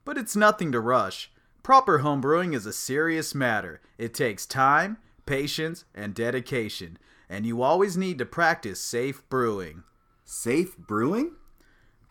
but it's nothing to rush. Proper homebrewing is a serious matter. It takes time, patience, and dedication. And you always need to practice safe brewing. Safe brewing?